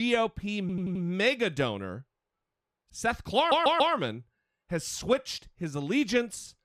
mega donor, Seth Klarman, has switched his allegiance